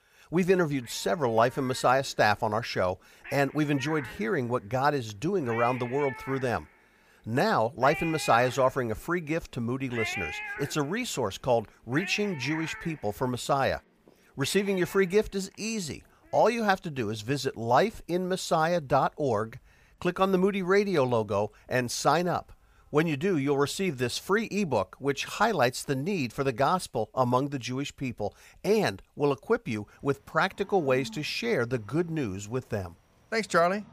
We've interviewed several Life in Messiah staff on our show, and we've enjoyed hearing what God is doing around the world through them. Now, Life in Messiah is offering a free gift to moody listeners. It's a resource called Reaching Jewish People for Messiah. Receiving your free gift is easy. All you have to do is visit lifeinmessiah.org. Click on the Moody Radio logo and sign up. When you do, you'll receive this free ebook, which highlights the need for the gospel among the Jewish people and will equip you with practical ways to share the good news with them. Thanks, Charlie.